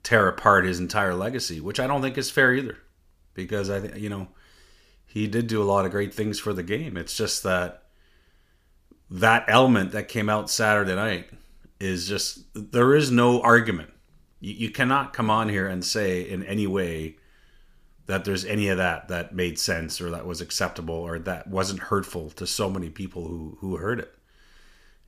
tear apart his entire legacy which I don't think is fair either because I think you know he did do a lot of great things for the game it's just that that element that came out Saturday night, is just there is no argument. You, you cannot come on here and say in any way that there's any of that that made sense or that was acceptable or that wasn't hurtful to so many people who who heard it.